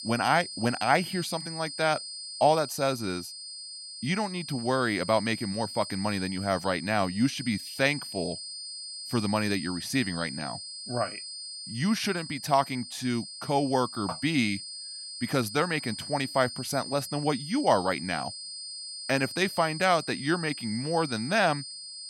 when i when i hear something like that all that says is you don't need to worry about making more fucking money than you have right now you should be thankful for the money that you're receiving right now right you shouldn't be talking to coworker b because they're making 25% less than what you are right now and if they find out that you're making more than them,